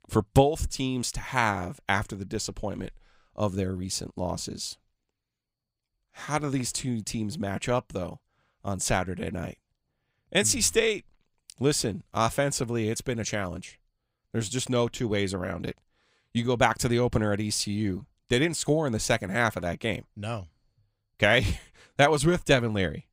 for both teams to have after the disappointment of their recent losses. How do these two teams match up though on Saturday night? NC State, listen, offensively, it's been a challenge. There's just no two ways around it. You go back to the opener at ECU. They didn't score in the second half of that game. No. Okay. That was with Devin Leary.